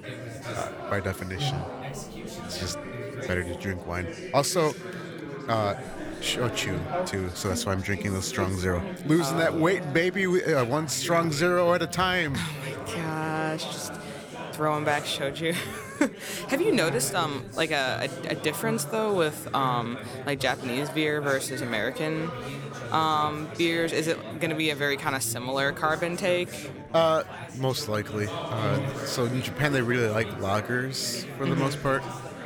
by definition, it's just better to drink wine. Also, uh. Shochu too, so that's why I'm drinking the strong zero. Losing oh, that yeah. weight, baby, uh, one strong zero at a time. Oh my gosh, just throwing back shochu. Have you noticed um like a, a a difference though with um like Japanese beer versus American um beers? Is it gonna be a very kind of similar carbon take? Uh, most likely. Uh, so in Japan they really like lagers for the mm-hmm. most part.